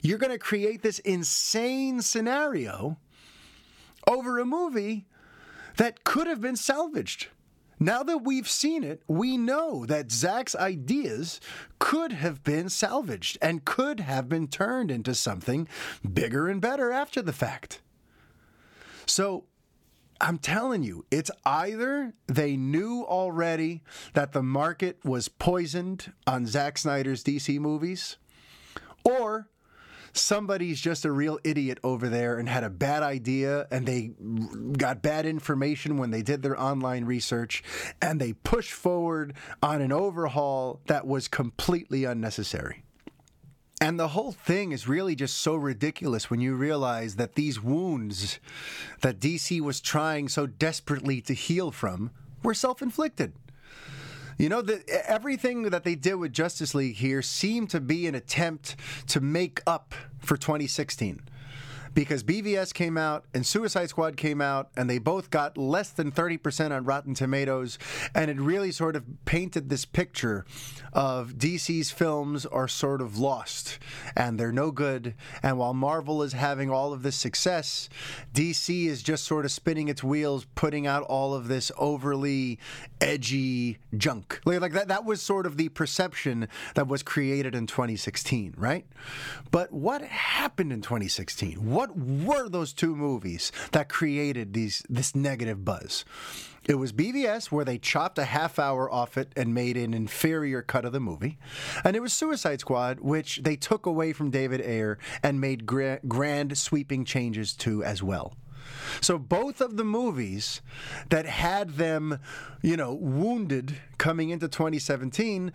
you're gonna create this insane scenario over a movie that could have been salvaged. Now that we've seen it, we know that Zach's ideas could have been salvaged and could have been turned into something bigger and better after the fact. So, I'm telling you, it's either they knew already that the market was poisoned on Zack Snyder's DC movies, or somebody's just a real idiot over there and had a bad idea and they got bad information when they did their online research and they pushed forward on an overhaul that was completely unnecessary. And the whole thing is really just so ridiculous when you realize that these wounds that dc was trying so desperately to heal from were self-inflicted you know that everything that they did with justice league here seemed to be an attempt to make up for 2016 because bvs came out and suicide squad came out and they both got less than 30% on rotten tomatoes and it really sort of painted this picture of dc's films are sort of lost and they're no good and while marvel is having all of this success DC is just sort of spinning its wheels, putting out all of this overly edgy junk like that, that was sort of the perception that was created in 2016, right? But what happened in 2016? What were those two movies that created these this negative buzz? it was bvs where they chopped a half hour off it and made an inferior cut of the movie and it was suicide squad which they took away from david ayer and made grand sweeping changes to as well so both of the movies that had them you know wounded coming into 2017